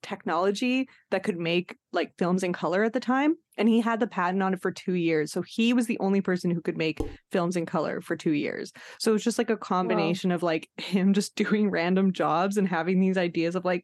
technology that could make like films in color at the time. And he had the patent on it for two years. So he was the only person who could make films in color for two years. So it's just like a combination wow. of like him just doing random jobs and having these ideas of